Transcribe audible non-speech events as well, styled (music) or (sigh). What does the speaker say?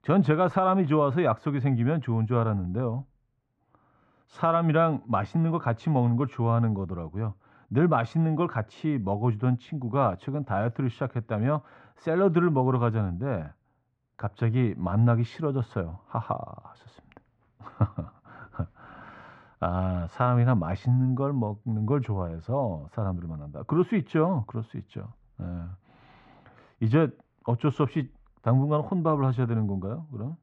전 제가 사람이 좋아서 약속이 생기면 좋은 줄 알았는데요. 사람이랑 맛있는 거 같이 먹는 걸 좋아하는 거더라고요. 늘 맛있는 걸 같이 먹어주던 친구가 최근 다이어트를 시작했다며 샐러드를 먹으러 가자는데 갑자기 만나기 싫어졌어요. 하하 하셨습니다. (laughs) 아 사람이나 맛있는 걸 먹는 걸 좋아해서 사람들을 만난다. 그럴 수 있죠. 그럴 수 있죠. 에. 이제 어쩔 수 없이 당분간 혼밥을 하셔야 되는 건가요?